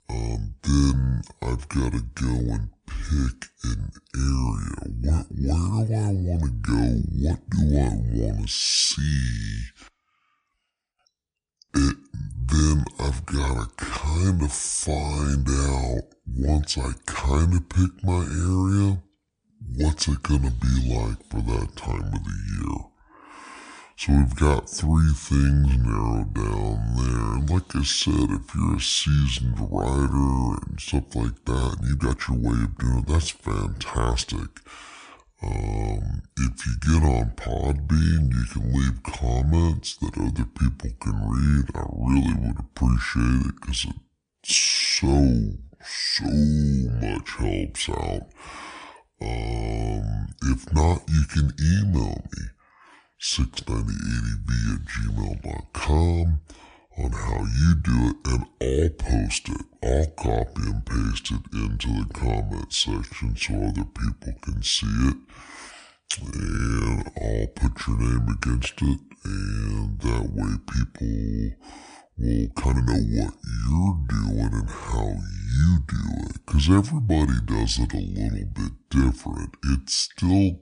Um, then I've got to go and pick an area. Where, where do I want to go? What do I want to see? It, then I've got to kind of find out once I kind of pick my area, what's it going to be like for that time of the year? So we've got three things narrowed down there. And like I said, if you're a seasoned writer and stuff like that and you've got your way of doing it, that's fantastic. Um, if you get on Podbean, you can leave comments that other people can read. I really would appreciate it because it so, so much helps out. Um, if not, you can email me 69080B at gmail.com on how you do it. And I'll post it. I'll copy and paste it into the comment section so other people can see it and I'll put your name against it. And that way people We'll kind of know what you're doing and how you do it, because everybody does it a little bit different. It's still